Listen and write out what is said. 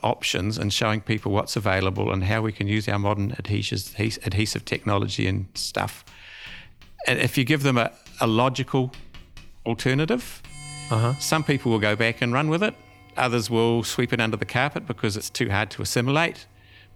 options and showing people what's available and how we can use our modern adhesi- adhesi- adhesive technology and stuff. And if you give them a, a logical alternative, uh-huh. some people will go back and run with it. Others will sweep it under the carpet because it's too hard to assimilate.